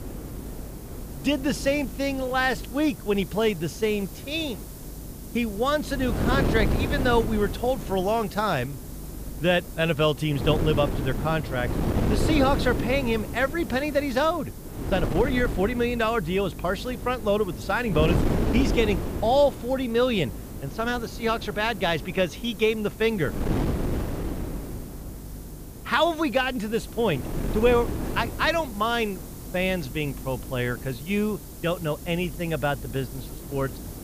Did the same thing last week when he played the same team. He wants a new contract, even though we were told for a long time that NFL teams don't live up to their contracts. The Seahawks are paying him every penny that he's owed. Signed a four-year, $40 million deal is partially front-loaded with the signing bonus. He's getting all $40 million. And somehow the Seahawks are bad guys because he gave the finger. How have we gotten to this point to where I, I don't mind fans being pro player cuz you don't know anything about the business of sports